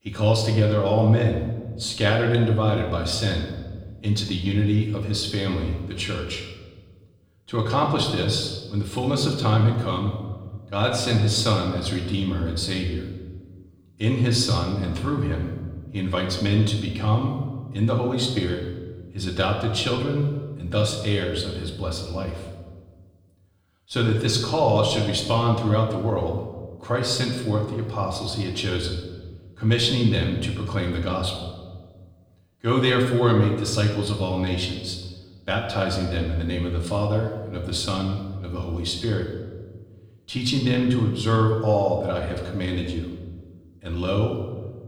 He calls together all men, scattered and divided by sin, into the unity of his family, the Church. To accomplish this, when the fullness of time had come, God sent his Son as Redeemer and Savior. In his Son and through him, he invites men to become, in the Holy Spirit, his adopted children and thus heirs of his blessed life. So that this call should respond throughout the world, Christ sent forth the apostles he had chosen, commissioning them to proclaim the gospel. Go therefore and make disciples of all nations, baptizing them in the name of the Father and of the Son and of the Holy Spirit, teaching them to observe all that I have commanded you. And lo,